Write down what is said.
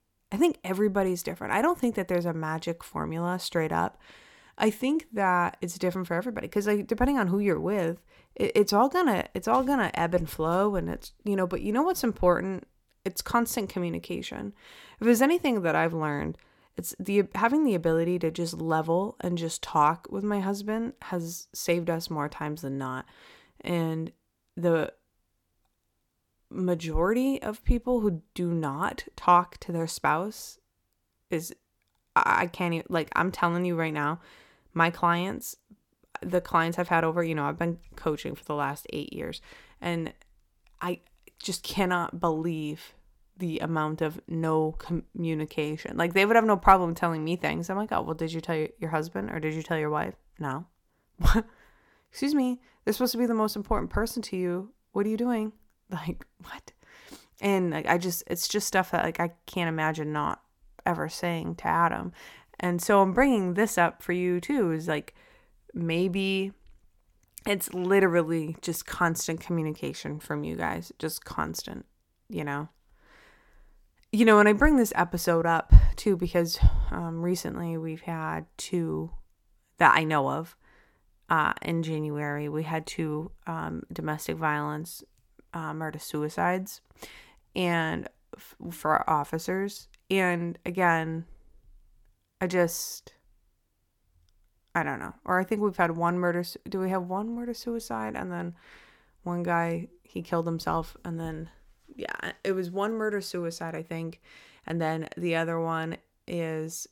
i think everybody's different i don't think that there's a magic formula straight up i think that it's different for everybody because like, depending on who you're with it, it's all gonna it's all gonna ebb and flow and it's you know but you know what's important it's constant communication if there's anything that i've learned it's the having the ability to just level and just talk with my husband has saved us more times than not. And the majority of people who do not talk to their spouse is, I can't even, like, I'm telling you right now, my clients, the clients I've had over, you know, I've been coaching for the last eight years and I just cannot believe. The amount of no communication, like they would have no problem telling me things. I'm like, oh, well, did you tell your husband or did you tell your wife? No. Excuse me. They're supposed to be the most important person to you. What are you doing? Like what? And like I just, it's just stuff that like I can't imagine not ever saying to Adam. And so I'm bringing this up for you too. Is like maybe it's literally just constant communication from you guys, just constant. You know. You know, and I bring this episode up too, because, um, recently we've had two that I know of, uh, in January, we had two, um, domestic violence, uh, murder suicides and f- for our officers. And again, I just, I don't know, or I think we've had one murder. Do we have one murder suicide? And then one guy, he killed himself and then. Yeah, it was one murder suicide, I think, and then the other one is, uh,